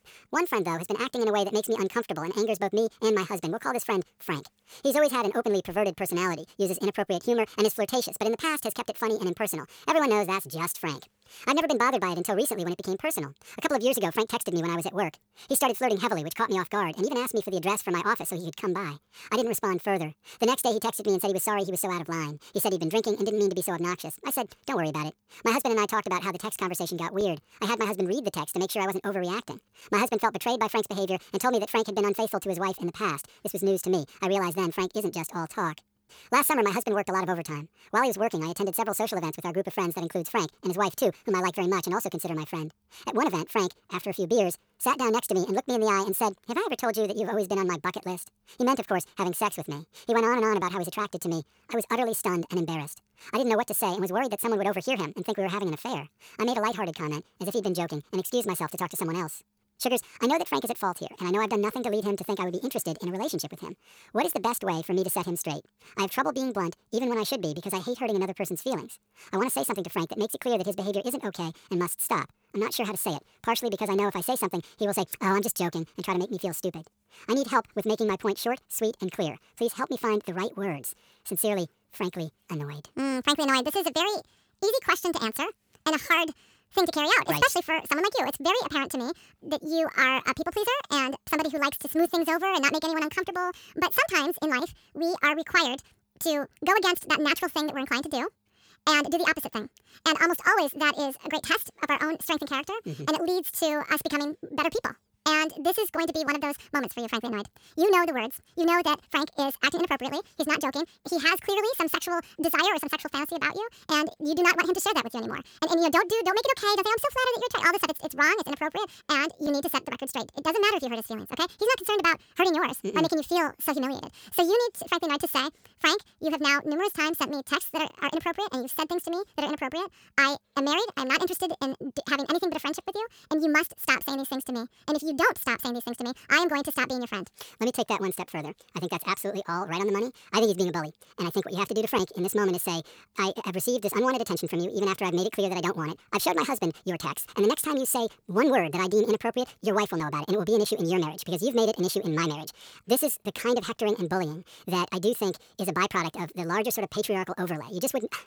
One friend, though, has been acting in a way that makes me uncomfortable and angers both me and my husband. We'll call this friend Frank. He's always had an openly perverted personality, uses inappropriate humor and is flirtatious, but in the past has kept it funny and impersonal. Everyone knows that's just Frank. I've never been bothered by it until recently when it became personal. A couple of years ago Frank texted me when I was at work. He started flirting heavily, which caught me off guard, and even asked me for the address for my office so he could come by. I didn't respond further. The next day he texted me and said he was sorry he was so out of line. He said he'd been drinking and didn't mean to be so obnoxious. I said, don't worry about it. My husband and I talked about how the text conversation got weird. I had my husband read the text to make sure I wasn't overreacting. My husband felt betrayed by Frank's behavior and told me that Frank had been unfaithful to his wife in the past. This was news to me. I realized then Frank isn't just all talk. Last summer, my husband worked a lot of overtime. While he was working, I attended several social events with our group of friends, that includes Frank and his wife, too, whom I like very much and also consider my friend. At one event, Frank, after a few beers, sat down next to me and looked me in the eye and said, Have I ever told you that you've always been on my bucket list? He meant, of course, having sex with me. He went on and on about how he's attracted to me. I was utterly stunned and embarrassed. I didn't know what to say and was worried that someone would overhear him and think we were having an affair I made a light-hearted comment as if he'd been joking and excused myself to talk to someone else Sugars I know that Frank is at fault here and I know I've done nothing to lead him to think I would be interested in a relationship with him what is the best way for me to set him straight I have trouble being blunt even when I should be because I hate hurting another person's feelings i want to say something to frank that makes it clear that his behavior isn't okay and must stop i'm not sure how to say it partially because i know if i say something he will say oh i'm just joking and try to make me feel stupid. i need help with making my point short sweet and clear please help me find the right words sincerely frankly annoyed mm, frankly annoyed this is a very easy question to answer and a hard thing to carry out especially right. for someone like you it's very apparent to me that you are a people pleaser and somebody who likes to smooth things over and not make anyone uncomfortable but sometimes in life we are required to go against that natural thing that we're inclined to do and do the opposite thing And almost always, that is a great test of our own strength and character. Mm -hmm. And it leads to us becoming better people. And this is going to be one of those moments for you, frankly, annoyed. You know the words, you know that Frank is acting inappropriately, he's not joking. He has clearly some sexual desire or some sexual fantasy about you and you do not want him to share that with you anymore. And and you know, don't do don't make it okay. Don't say, Oh, I'm so flattered that you're attracted all this stuff. It's it's wrong, it's inappropriate, and you need to set the record straight. It doesn't matter if you hurt his feelings, okay? He's not concerned about hurting yours Mm-mm. by making you feel so humiliated. So you need to, frankly annoyed to say, Frank, you have now numerous times sent me texts that are, are inappropriate, and you've said things to me that are inappropriate. I am married. I am not interested in d- having anything but a friendship with you, and you must stop saying these things to me. And if you don't stop saying these things to me, I am going to stop being your friend. Let me take that one step further. I think that's absolutely all right on the money. I think he's being a bully. And I think what you have to do to Frank in this moment is say, I have received this unwanted attention from you even after I've made it clear that I don't want it. I've showed my husband your text, and the next time you say one word that I deem inappropriate, your wife will know about it and it will be an issue in your marriage because you've made it an issue in my marriage. This is the kind of hectoring and bullying that I do think is a byproduct of the larger sort of patriarchal overlay. You just